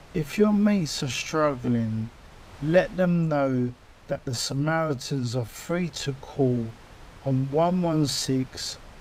If your mates are struggling, let them know that the Samaritans are free to call. On